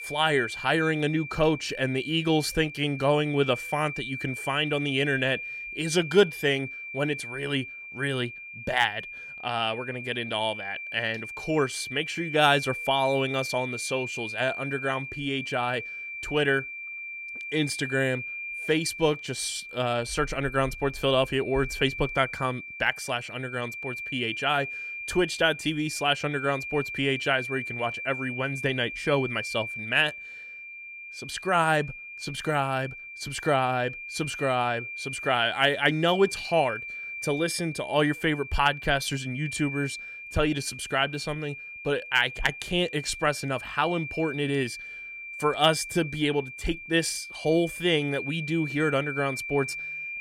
Flyers hiring a new coach and the Eagles thinking going with a font that you can find on the internet is a good thing when it's really, really bad. Uh, we're gonna get into all that, and of course, make sure you guys are following us on the socials at undergroundphi, Twitter, Instagram. Facebook, just uh, search underground sports Philadelphia, or it's facebook.com backslash underground sports PHI, twitch.tv slash underground sports PHI is where you can watch every Wednesday night show with myself and Matt. Subscribe, subscribe, subscribe, subscribe, subscribe. I, I know it's hard to listen to all your favorite podcasters and YouTubers tell you to subscribe to something, but I, I can't express enough how important it is for us to be able to take this whole thing that we do here at underground sports